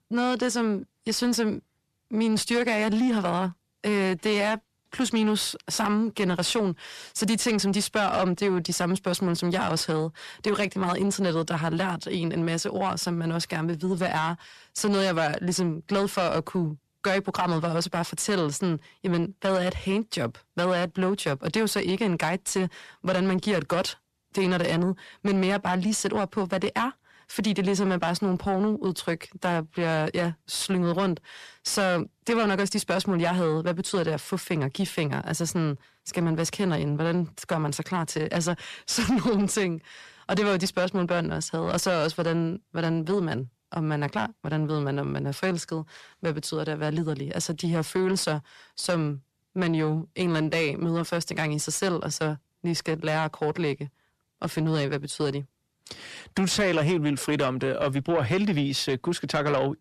noget af det, som jeg synes, at min styrke er, at jeg lige har været der. Uh, Det er plus minus samme generation. Så de ting, som de spørger om, det er jo de samme spørgsmål, som jeg også havde. Det er jo rigtig meget internettet, der har lært en en masse ord, som man også gerne vil vide, hvad er. Så noget, jeg var ligesom glad for at kunne gøre i programmet, var også bare at fortælle, sådan, jamen, hvad er et handjob? Hvad er et blowjob? Og det er jo så ikke en guide til, hvordan man giver et godt det ene og det andet, men mere bare lige sætte ord på, hvad det er fordi det ligesom er bare sådan nogle porno-udtryk, der bliver ja, slynget rundt. Så det var jo nok også de spørgsmål, jeg havde. Hvad betyder det at få fingre, give fingre? Altså sådan, skal man vaske hænder ind? Hvordan gør man så klar til? Altså sådan nogle ting. Og det var jo de spørgsmål, børnene også havde. Og så også, hvordan, hvordan, ved man, om man er klar? Hvordan ved man, om man er forelsket? Hvad betyder det at være liderlig? Altså de her følelser, som man jo en eller anden dag møder første gang i sig selv, og så lige skal lære at kortlægge og finde ud af, hvad betyder de? Du taler helt vildt frit om det, og vi bruger heldigvis, gudske tak og lov,